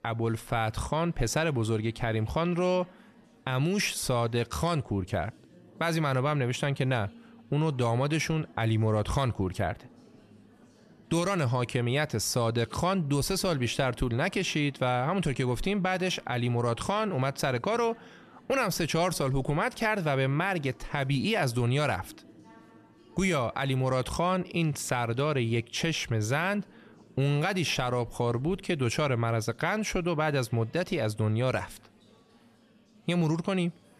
عبالفت خان پسر بزرگ کریم خان رو اموش صادق خان کور کرد بعضی منابع هم نوشتن که نه اونو دامادشون علی مراد خان کور کرده دوران حاکمیت صادق خان دو سه سال بیشتر طول نکشید و همونطور که گفتیم بعدش علی مراد خان اومد سر کار و اونم سه چهار سال حکومت کرد و به مرگ طبیعی از دنیا رفت گویا علی مراد خان این سردار یک چشم زند اونقدی شراب بود که دچار مرض قند شد و بعد از مدتی از دنیا رفت یه مرور کنیم